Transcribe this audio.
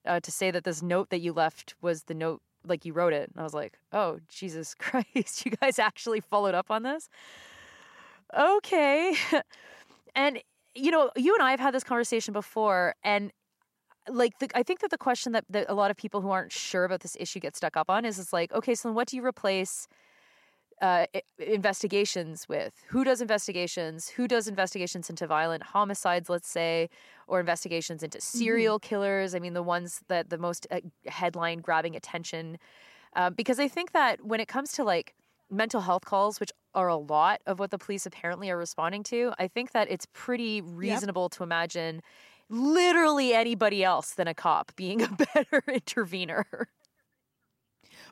to say that this note that you left was the note." Like you wrote it. And I was like, oh, Jesus Christ, you guys actually followed up on this? Okay. and, you know, you and I have had this conversation before. And, like, the, I think that the question that, that a lot of people who aren't sure about this issue get stuck up on is: it's like, okay, so then what do you replace? Uh, investigations with who does investigations, who does investigations into violent homicides, let's say, or investigations into serial mm-hmm. killers. I mean, the ones that the most uh, headline grabbing attention. Uh, because I think that when it comes to like mental health calls, which are a lot of what the police apparently are responding to, I think that it's pretty reasonable yep. to imagine literally anybody else than a cop being a better intervener